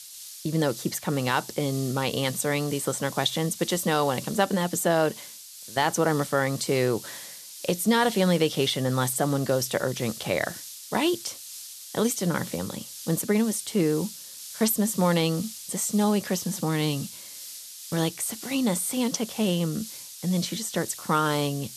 Even though it keeps coming up in my answering these listener questions, but just know when it comes up in the episode, that's what I'm referring to. It's not a family vacation unless someone goes to urgent care, right? At least in our family. When Sabrina was two, Christmas morning, it's a snowy Christmas morning. We're like, Sabrina, Santa came. And then she just starts crying